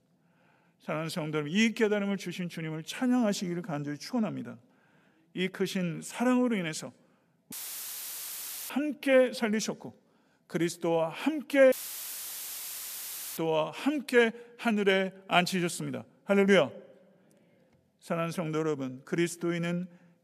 사랑하는 성도 여러분, 이 깨달음을 주신 주님을 찬양하시기를 간절히 축원합니다. 이 크신 사랑으로 인해서 우리를 함께 살리셨고 그리스도와 함께 그리스도와 함께 하늘에 앉히셨습니다. 할렐루야. 사랑하는 성도 여러분, 그리스도인은